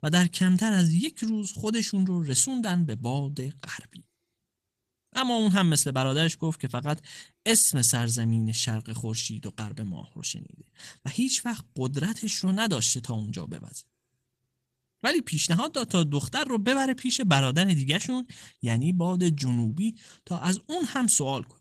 و در کمتر از یک روز خودشون رو رسوندن به باد غربی. اما اون هم مثل برادرش گفت که فقط اسم سرزمین شرق خورشید و غرب ماه رو شنیده و هیچ وقت قدرتش رو نداشته تا اونجا بوزه ولی پیشنهاد داد تا دختر رو ببره پیش برادر دیگهشون یعنی باد جنوبی تا از اون هم سوال